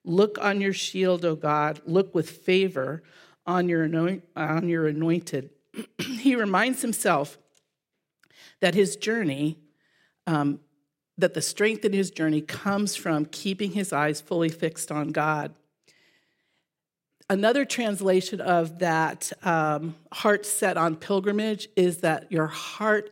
Look on your shield, O God. Look with favor on your, anoint- on your anointed. he reminds himself that his journey, um, that the strength in his journey comes from keeping his eyes fully fixed on God another translation of that um, heart set on pilgrimage is that your heart